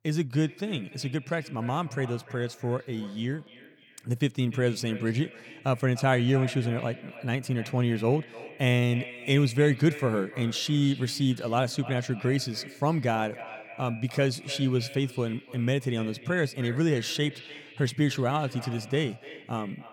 is a good thing, it's a good practice. My mom prayed those prayers for a year. The 15 prayers of Saint Bridget uh, for an entire year when she was in her, like 19 or 20 years old, and it was very good for her, and she received a lot of supernatural graces from God um, because she was faithful in meditating on those prayers, and it really has shaped her spirituality to this day. Um,